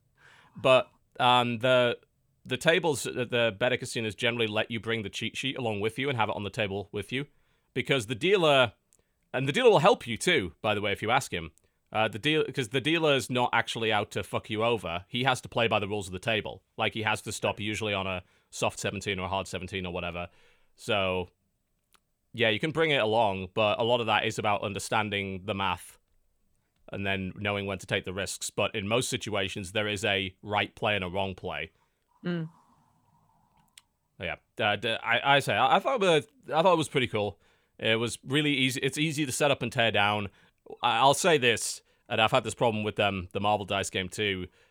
But um, the the tables the better casinos generally let you bring the cheat sheet along with you and have it on the table with you because the dealer and the dealer will help you too. By the way, if you ask him. Uh, the Because deal, the dealer is not actually out to fuck you over. He has to play by the rules of the table. Like, he has to stop usually on a soft 17 or a hard 17 or whatever. So, yeah, you can bring it along, but a lot of that is about understanding the math and then knowing when to take the risks. But in most situations, there is a right play and a wrong play. Mm. Yeah. Uh, I, I say, I thought, was, I thought it was pretty cool. It was really easy. It's easy to set up and tear down. I'll say this. And I've had this problem with them—the um, marble dice game too.